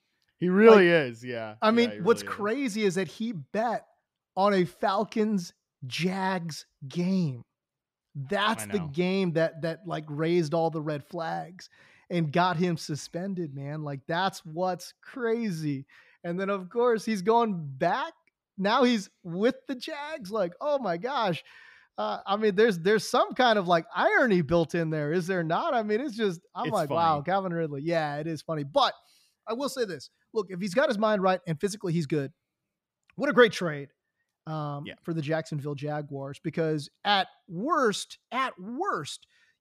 He really like, is. Yeah. I, I mean, yeah, what's really crazy is. is that he bet. On a Falcons-Jags game, that's the game that, that like raised all the red flags and got him suspended. Man, like that's what's crazy. And then of course he's going back now. He's with the Jags. Like, oh my gosh! Uh, I mean, there's there's some kind of like irony built in there, is there not? I mean, it's just I'm it's like, funny. wow, Calvin Ridley. Yeah, it is funny. But I will say this: Look, if he's got his mind right and physically he's good, what a great trade. Um, yeah. for the Jacksonville Jaguars, because at worst, at worst,